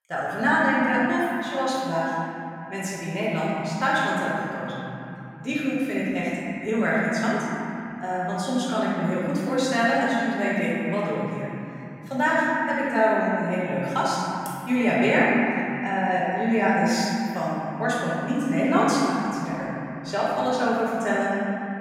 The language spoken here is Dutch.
daarover nadenken of, zoals vandaag, mensen die Nederland als thuisland hebben gekozen. Die groep vind ik echt heel erg interessant, uh, want soms kan ik me heel goed voorstellen en soms denk ik, wat doe ik hier? Vandaag heb ik daarom een hele leuke gast, Julia Beer. Uh, Julia is van oorsprong niet-Nederlands, dan gaat ze lekker zelf alles over vertellen.